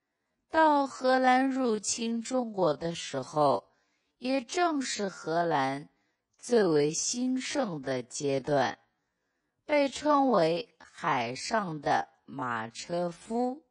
到荷兰入侵中国的时候，也正是荷兰最为兴盛的阶段，被称为“海上的马车夫